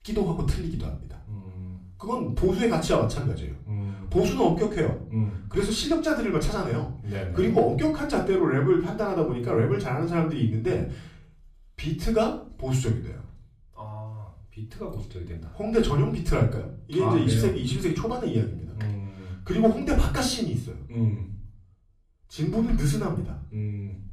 하고 틀리기도 합니다. 음. 그건 보수의 가치와 마찬가지예요. 음. 보수는 엄격해요. 음. 그래서 실력자들을 막 찾아내요. 네네. 그리고 엄격한 잣대로 랩을 판단하다 보니까 랩을 잘하는 사람들이 있는데 비트가 보수적이 돼요. 아... 비트가 보수적이 된다. 홍대 전용 비트랄까요? 이게 아, 이제 20세기 21세기 초반의 이야기입니다. 음. 그리고 홍대 바깥 씬이 있어요. 음. 진보는 느슨합니다.